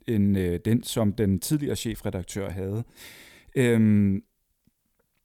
end øh, den, som den tidligere chefredaktør havde.